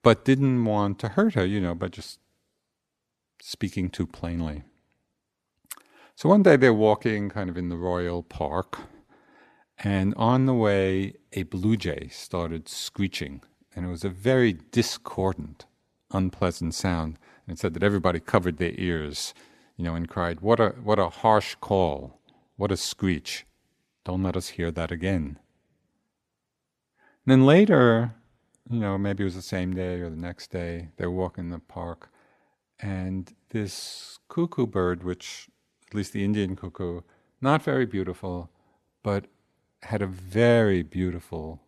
but didn't want to hurt her, you know, by just speaking too plainly. So one day they're walking kind of in the royal park. And on the way, a blue jay started screeching. And it was a very discordant, unpleasant sound. And it said that everybody covered their ears, you know, and cried, what a, what a harsh call, what a screech, don't let us hear that again. And then later, you know, maybe it was the same day or the next day, they were walking in the park, and this cuckoo bird, which, at least the Indian cuckoo, not very beautiful, but had a very beautiful